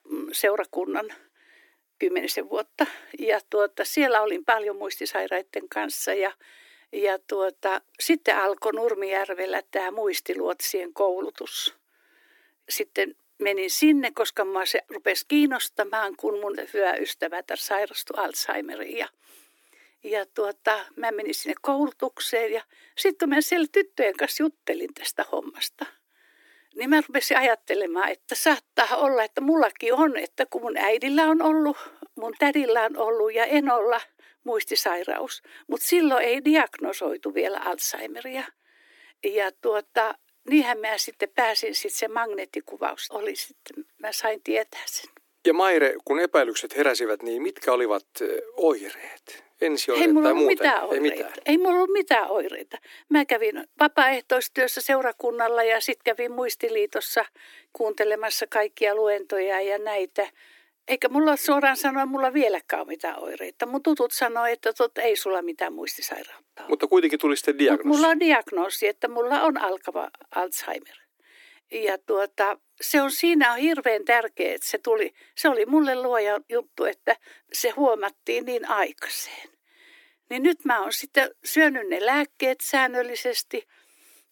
seurakunnan kymmenisen vuotta ja tuota, siellä olin paljon muistisairaiden kanssa ja ja tuota, sitten alkoi Nurmijärvellä tämä muistiluotsien koulutus. Sitten menin sinne, koska mä se rupesi kiinnostamaan, kun mun hyvä ystävä sairastui Alzheimeriin. Ja tuota, mä menin sinne koulutukseen ja sitten kun mä siellä tyttöjen kanssa juttelin tästä hommasta, niin mä rupesin ajattelemaan, että saattaa olla, että mullakin on, että kun mun äidillä on ollut, mun tädillä on ollut ja en olla muistisairaus, mutta silloin ei diagnosoitu vielä Alzheimeria. Ja tuota, mä sitten pääsin, sitten se magneettikuvaus oli sitten, mä sain tietää sen. Ja Maire, kun epäilykset heräsivät, niin mitkä olivat oireet? Ensi oireet, ei, mulla tai mitään ei, mitään. Oireita. ei mulla ollut mitään oireita. Mä kävin vapaaehtoistyössä seurakunnalla ja sitten kävin muistiliitossa kuuntelemassa kaikkia luentoja ja näitä. Eikä mulla suoraan sanoa, että mulla vieläkään mitään oireita. Mun tutut sanoi, että, että ei sulla mitään muistisairautta. Ole. Mutta kuitenkin tuli sitten diagnoosi. mulla on diagnoosi, että mulla on alkava Alzheimer. Ja tuota, se on siinä on hirveän tärkeää, että se tuli. Se oli mulle luoja juttu, että se huomattiin niin aikaiseen. Niin nyt mä oon sitten syönyt ne lääkkeet säännöllisesti.